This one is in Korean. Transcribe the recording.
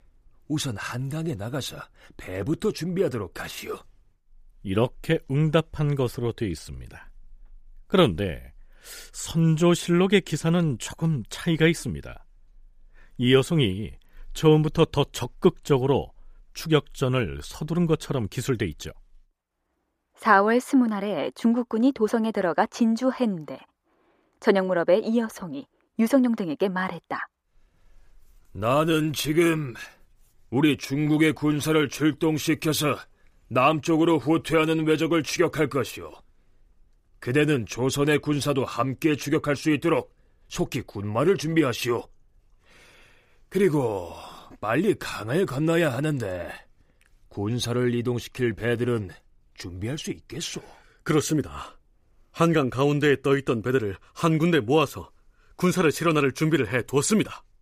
우선 한강에 나가서 배부터 준비하도록 하시오. 이렇게 응답한 것으로 되어 있습니다. 그런데 선조실록의 기사는 조금 차이가 있습니다. 이 여성이 처음부터 더 적극적으로. 추격전을 서두른 것처럼 기술돼 있죠. 4월 2 0일에 중국군이 도성에 들어가 진주했는데, 전형무렵의 이 여성이 유성룡 등에게 말했다. "나는 지금 우리 중국의 군사를 출동시켜서 남쪽으로 후퇴하는 외적을 추격할 것이오. 그대는 조선의 군사도 함께 추격할 수 있도록 속히 군말을 준비하시오. 그리고, 빨리 강에 건너야 하는데 군사를 이동시킬 배들은 준비할 수 있겠소? 그렇습니다. 한강 가운데에 떠 있던 배들을 한 군데 모아서 군사를 실어 나를 준비를 해 두었습니다.